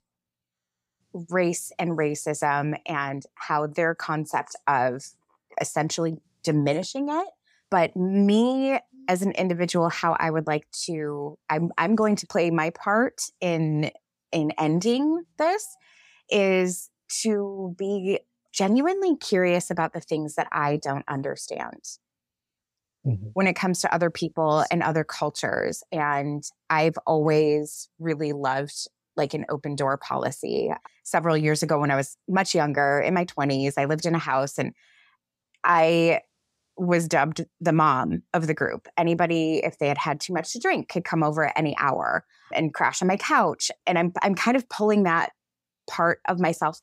race and racism and how their concept of essentially diminishing it but me as an individual how i would like to i'm, I'm going to play my part in in ending this is to be genuinely curious about the things that i don't understand mm-hmm. when it comes to other people and other cultures and i've always really loved like an open door policy. Several years ago, when I was much younger, in my 20s, I lived in a house and I was dubbed the mom of the group. Anybody, if they had had too much to drink, could come over at any hour and crash on my couch. And I'm, I'm kind of pulling that part of myself